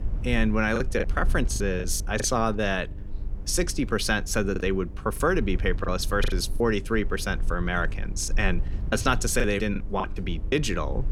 And when I looked at preferences, I saw that 60% said that they would prefer to be paperless versus 43% for Americans. And that's not to say they didn't want to be digital